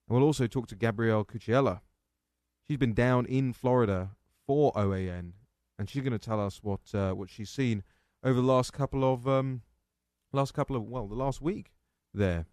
And We'll also talk to Gabrielle Cucciella. She's been down in Florida for OAN, and she's going to tell us what uh, what she's seen over the last couple of um, last couple of well, the last week there.